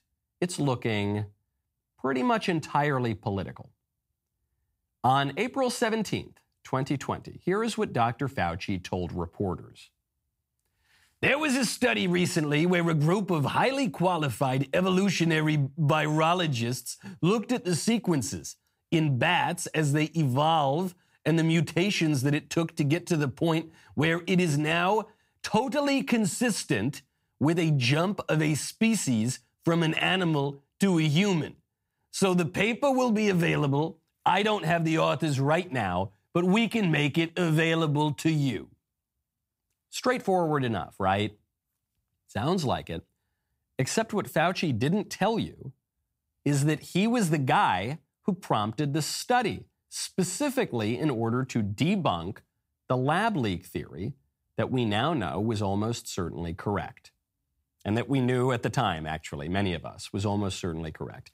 it's looking pretty much entirely political. On April 17th, 2020, here is what Dr. Fauci told reporters There was a study recently where a group of highly qualified evolutionary virologists looked at the sequences in bats as they evolve and the mutations that it took to get to the point where it is now totally consistent with a jump of a species. From an animal to a human. So the paper will be available. I don't have the authors right now, but we can make it available to you. Straightforward enough, right? Sounds like it. Except what Fauci didn't tell you is that he was the guy who prompted the study, specifically in order to debunk the lab leak theory that we now know was almost certainly correct and that we knew at the time actually many of us was almost certainly correct